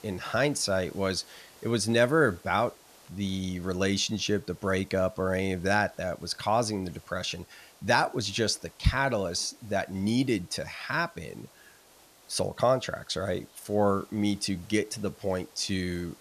in hindsight was it was never about the relationship, the breakup, or any of that that was causing the depression. That was just the catalyst that needed to happen soul contracts right for me to get to the point to